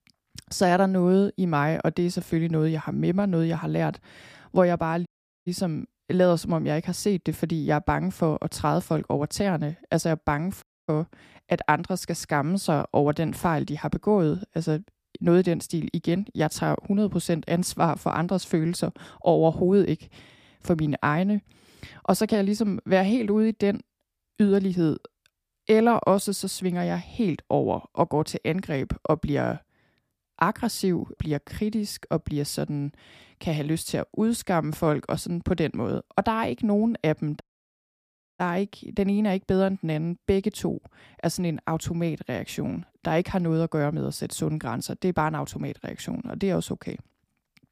Så er der noget i mig, og det er selvfølgelig noget, jeg har med mig, noget jeg har lært, hvor jeg bare ligesom lader, som om jeg ikke har set det, fordi jeg er bange for at træde folk over tæerne. Altså jeg er bange for, at andre skal skamme sig over den fejl, de har begået. Altså noget i den stil igen. Jeg tager 100% ansvar for andres følelser, og overhovedet ikke for mine egne. Og så kan jeg ligesom være helt ude i den yderlighed, eller også så svinger jeg helt over og går til angreb og bliver aggressiv, bliver kritisk og bliver sådan, kan have lyst til at udskamme folk og sådan på den måde. Og der er ikke nogen af dem. Der er ikke, den ene er ikke bedre end den anden. Begge to er sådan en automatreaktion, der ikke har noget at gøre med at sætte sunde grænser. Det er bare en automatreaktion, og det er også okay.